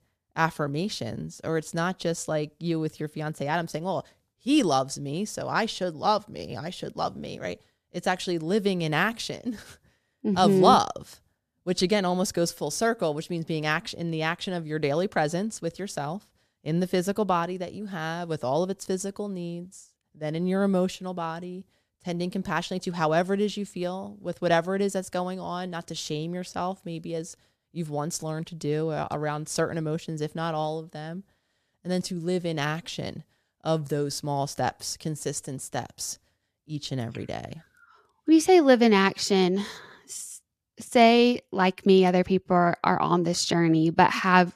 affirmations, or it's not just like you with your fiance Adam saying, Well, he loves me, so I should love me. I should love me, right? It's actually living in action mm-hmm. of love, which again almost goes full circle, which means being action in the action of your daily presence with yourself in the physical body that you have with all of its physical needs, then in your emotional body, tending compassionately to however it is you feel with whatever it is that's going on, not to shame yourself, maybe as You've once learned to do around certain emotions, if not all of them, and then to live in action of those small steps, consistent steps each and every day. When you say live in action, say, like me, other people are, are on this journey, but have